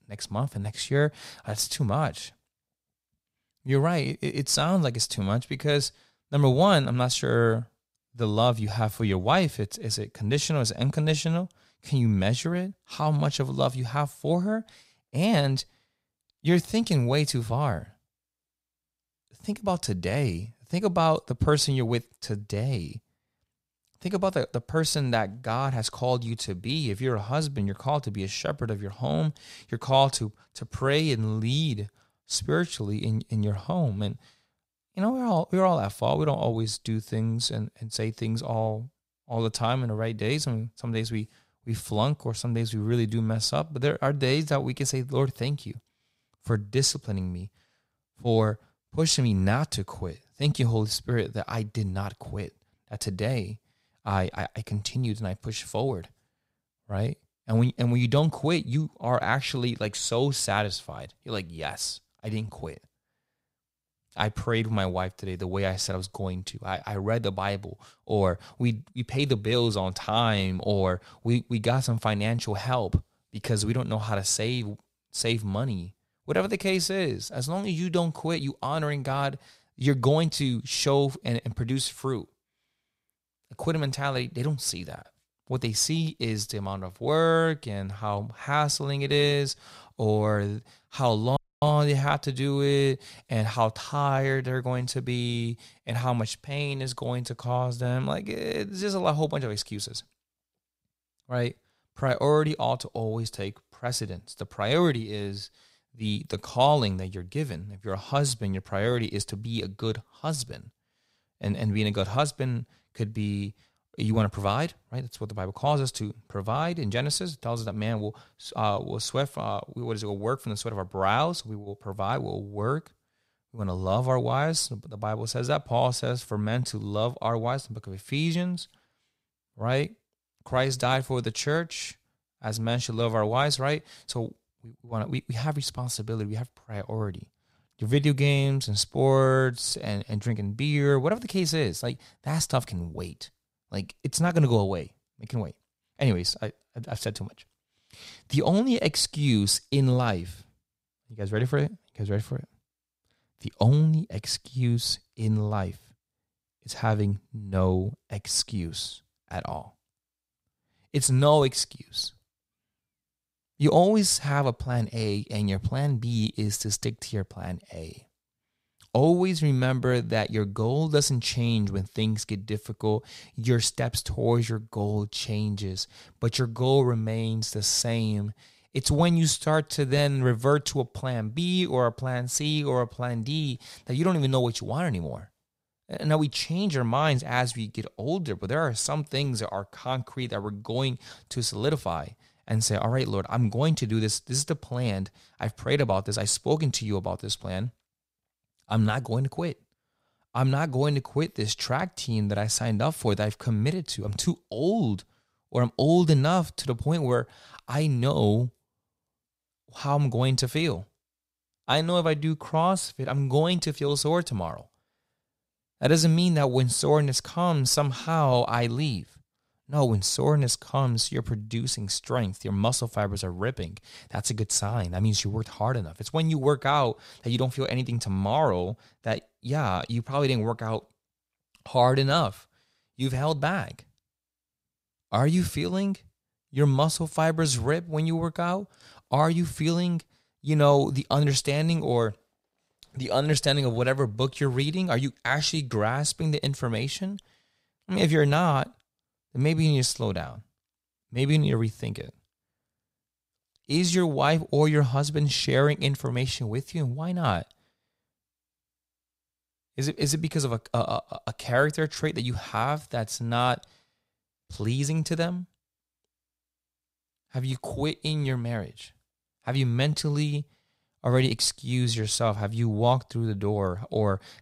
next month and next year. That's too much. You're right. It, it sounds like it's too much because number one, I'm not sure the love you have for your wife. It's, is it conditional? Is it unconditional? Can you measure it? How much of a love you have for her? And you're thinking way too far. Think about today. Think about the person you're with today. Think about the, the person that God has called you to be. If you're a husband, you're called to be a shepherd of your home. You're called to to pray and lead spiritually in, in your home. And you know, we're all we're all at fault. We don't always do things and, and say things all all the time in the right days. I mean, some days we we flunk or some days we really do mess up. But there are days that we can say, Lord, thank you for disciplining me, for pushing me not to quit. Thank you, Holy Spirit, that I did not quit that today. I I continued and I pushed forward. Right? And when, and when you don't quit, you are actually like so satisfied. You're like, yes, I didn't quit. I prayed with my wife today the way I said I was going to. I, I read the Bible or we we paid the bills on time or we we got some financial help because we don't know how to save, save money. Whatever the case is, as long as you don't quit, you honoring God, you're going to show and, and produce fruit quitting mentality, they don't see that. What they see is the amount of work and how hassling it is, or how long they have to do it, and how tired they're going to be and how much pain is going to cause them. Like it's just a whole bunch of excuses. Right? Priority ought to always take precedence. The priority is the the calling that you're given. If you're a husband, your priority is to be a good husband. And and being a good husband could be you want to provide, right? That's what the Bible calls us to provide. In Genesis, it tells us that man will uh, will sweat. From, uh, we, what is it? Will work from the sweat of our brows. We will provide. We'll work. We want to love our wives. The Bible says that. Paul says for men to love our wives. in The Book of Ephesians, right? Christ died for the church. As men should love our wives, right? So we want to, we, we have responsibility. We have priority. Your video games and sports and, and drinking beer, whatever the case is, like that stuff can wait. Like it's not going to go away. It can wait. Anyways, I, I've said too much. The only excuse in life, you guys ready for it? You guys ready for it? The only excuse in life is having no excuse at all. It's no excuse you always have a plan a and your plan b is to stick to your plan a always remember that your goal doesn't change when things get difficult your steps towards your goal changes but your goal remains the same it's when you start to then revert to a plan b or a plan c or a plan d that you don't even know what you want anymore and now we change our minds as we get older but there are some things that are concrete that we're going to solidify and say, all right, Lord, I'm going to do this. This is the plan. I've prayed about this. I've spoken to you about this plan. I'm not going to quit. I'm not going to quit this track team that I signed up for, that I've committed to. I'm too old or I'm old enough to the point where I know how I'm going to feel. I know if I do CrossFit, I'm going to feel sore tomorrow. That doesn't mean that when soreness comes, somehow I leave. No, when soreness comes, you're producing strength. Your muscle fibers are ripping. That's a good sign. That means you worked hard enough. It's when you work out that you don't feel anything tomorrow that, yeah, you probably didn't work out hard enough. You've held back. Are you feeling your muscle fibers rip when you work out? Are you feeling, you know, the understanding or the understanding of whatever book you're reading? Are you actually grasping the information? I mean, if you're not, Maybe you need to slow down. Maybe you need to rethink it. Is your wife or your husband sharing information with you, and why not? Is it is it because of a a, a character trait that you have that's not pleasing to them? Have you quit in your marriage? Have you mentally? Already excuse yourself. Have you walked through the door, or